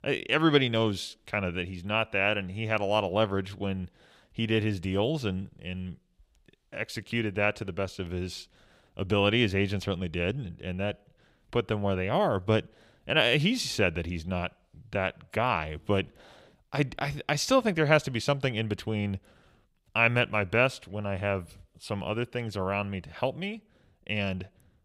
everybody knows kind of that he's not that. And he had a lot of leverage when he did his deals and and executed that to the best of his ability. His agent certainly did, and, and that put them where they are but and he said that he's not that guy but I, I i still think there has to be something in between i'm at my best when i have some other things around me to help me and